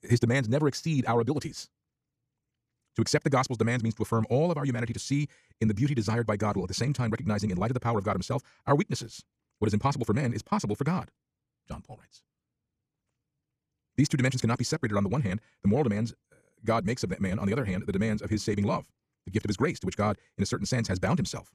uh, his demands never exceed our abilities to accept the gospel's demands means to affirm all of our humanity to see in the beauty desired by god while at the same time recognizing in light of the power of god himself our weaknesses what is impossible for men is possible for god john paul. Writes. These two dimensions cannot be separated. On the one hand, the moral demands God makes of man, on the other hand, the demands of his saving love, the gift of his grace, to which God, in a certain sense, has bound himself.